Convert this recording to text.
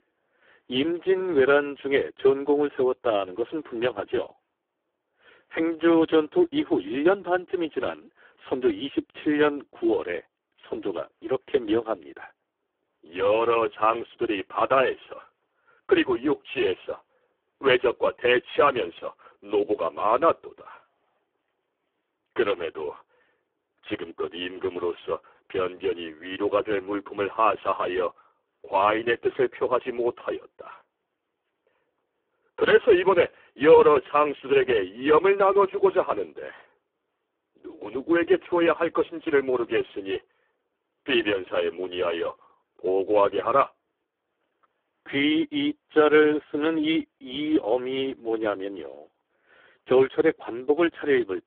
임진왜란 중에 전공을 세웠다는 것은 분명하지요. 행주 전투 이후 1년 반쯤이 지난 선조 27년 9월에 선조가 이렇게 명합니다. "여러 장수들이 바다에서 그리고 육지에서 왜적과 대치하면서 노고가 많았도다 "그럼에도 지금껏 임금으로서 변변히 위로가 될 물품을 하사하여 과인의 뜻을 표하지 못하였다." "그래서 이번에 여러 장수들에게 이엄을 나눠주고자 하는데, 누구 누구에게 주어야 할 것인지를 모르겠으니, 비변사에 문의하여 보고하게 하라. 귀이 자를 쓰는 이이 어미 뭐냐면요. 겨울철에 관복을 차려입을